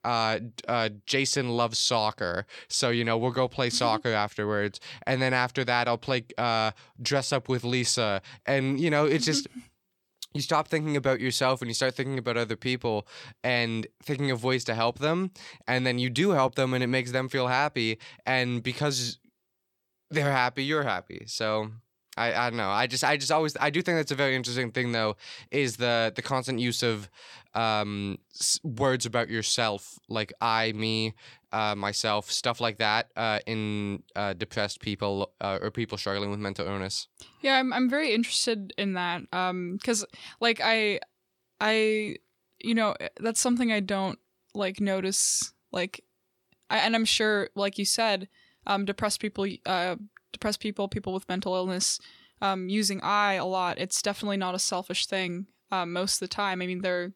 uh Jason loves soccer so you know we'll go play soccer afterwards and then after that I'll play uh dress up with Lisa and you know it's just you stop thinking about yourself and you start thinking about other people and thinking of ways to help them and then you do help them and it makes them feel happy and because they're happy you're happy so I, I don't know. I just, I just always, I do think that's a very interesting thing, though. Is the the constant use of um, words about yourself, like I, me, uh, myself, stuff like that, uh, in uh, depressed people uh, or people struggling with mental illness? Yeah, I'm, I'm very interested in that because, um, like, I, I, you know, that's something I don't like notice. Like, I, and I'm sure, like you said, um, depressed people. Uh, people people with mental illness um using i a lot it's definitely not a selfish thing um, most of the time i mean there